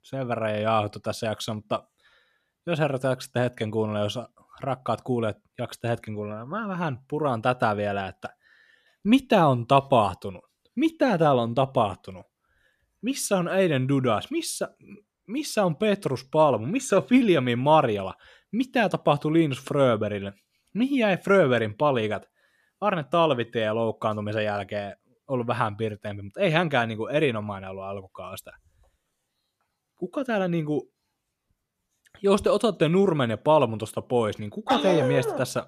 sen verran ei tässä jaksossa, mutta jos herrat jaksatte hetken kuunnella, jos rakkaat kuulet jaksatte hetken kuulla, mä vähän puraan tätä vielä, että mitä on tapahtunut? Mitä täällä on tapahtunut? Missä on Eiden Dudas? Missä, missä, on Petrus Palmu? Missä on Viljamin Marjala? Mitä tapahtui Linus Fröberille? Mihin jäi Fröberin palikat? Arne ja loukkaantumisen jälkeen ollut vähän pirteempi, mutta ei hänkään niin erinomainen ollut alkukaan sitä. Kuka täällä niinku jos te otatte nurmen ja palmun tuosta pois, niin kuka teidän miestä tässä